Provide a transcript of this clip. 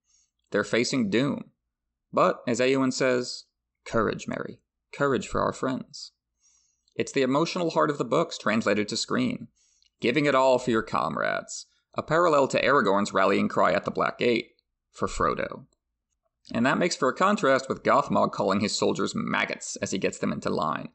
They're facing doom. But, as Eowyn says, courage, Mary, courage for our friends. It's the emotional heart of the books translated to screen giving it all for your comrades, a parallel to Aragorn's rallying cry at the Black Gate for Frodo. And that makes for a contrast with Gothmog calling his soldiers maggots as he gets them into line.